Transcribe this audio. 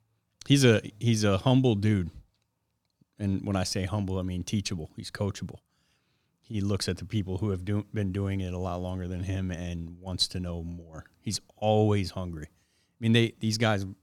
He's a he's a humble dude, and when I say humble, I mean teachable. He's coachable. He looks at the people who have do, been doing it a lot longer than him and wants to know more. He's always hungry. I mean, they these guys,